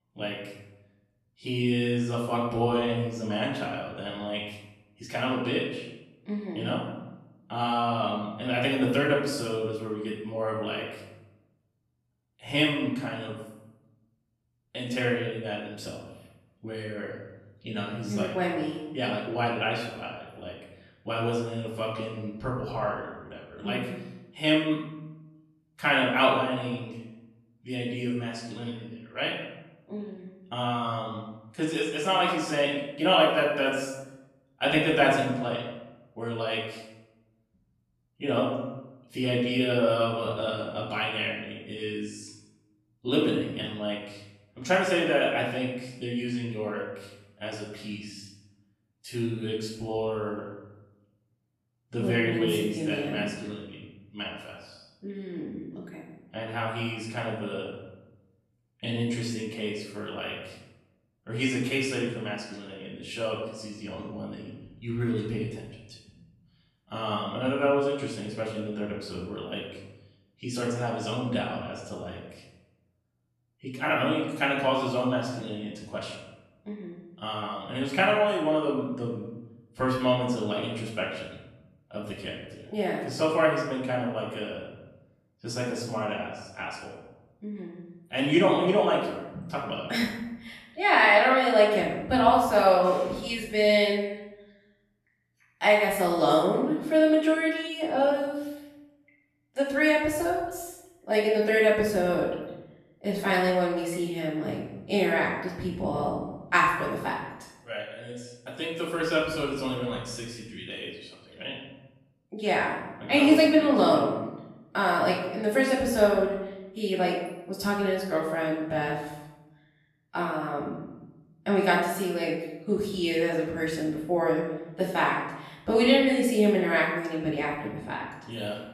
Like, he is a fuck boy and he's a man child. And, like, he's kind of a bitch. Mm-hmm. You know? Um And I think in the third episode is where we get more of, like, him kind of interrogating that in himself where you know he's like why me yeah like why did i survive like why wasn't it a fucking purple heart or whatever mm-hmm. like him kind of outlining the idea of masculinity there right mm-hmm. um because it's, it's not like he's saying you know like that that's i think that that's in play where like you know the idea of a, a binary is limiting and like I'm trying to say that I think they're using York as a piece to explore the well, varied ways that man. masculinity manifests. Mm, okay. And how he's kind of a an interesting case for, like, or he's a case study for masculinity in this show because he's the only one that you, you really pay attention to. Um, and I thought that was interesting, especially in the third episode where, like, he starts to have his own doubt as to, like, he, I don't know he kind of calls his own masculinity into question mm-hmm. um, and it was kind of only one of the the first moments of like introspection of the character, Yeah. Because so far he's been kind of like a just like a smart ass asshole mm-hmm. and you don't you don't like York talk about that, yeah, I don't really like him, but also he's been i guess alone for the majority of the three episodes, like in the third episode is finally when we see him like interact with people after the fact right and it's i think the first episode has only been like 63 days or something right yeah like, and he's like been alone point? uh like in the first episode he like was talking to his girlfriend beth um and we got to see like who he is as a person before the fact but we didn't really see him interact with anybody after the fact yeah